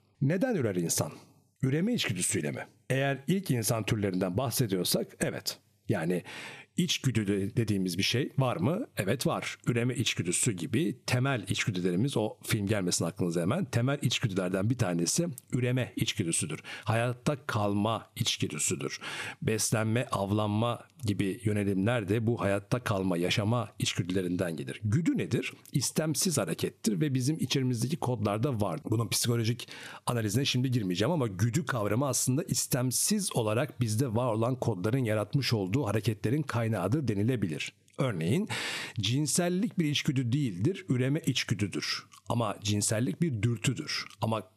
Neden ürer insan? Üreme içgüdüsüyle mi? Eğer ilk insan türlerinden bahsediyorsak evet. Yani içgüdü dediğimiz bir şey var mı? Evet var. Üreme içgüdüsü gibi temel içgüdülerimiz o film gelmesin aklınıza hemen. Temel içgüdülerden bir tanesi üreme içgüdüsüdür. Hayatta kalma içgüdüsüdür. Beslenme, avlanma gibi yönelimler de bu hayatta kalma, yaşama içgüdülerinden gelir. Güdü nedir? İstemsiz harekettir ve bizim içerimizdeki kodlarda var. Bunun psikolojik analizine şimdi girmeyeceğim ama güdü kavramı aslında istemsiz olarak bizde var olan kodların yaratmış olduğu hareketlerin kaynağıdır denilebilir. Örneğin cinsellik bir içgüdü değildir, üreme içgüdüdür. Ama cinsellik bir dürtüdür. Ama